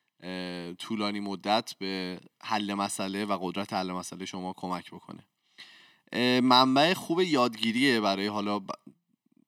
طولانی مدت به حل مسئله و قدرت حل مسئله شما کمک بکنه منبع خوب یادگیریه برای حالا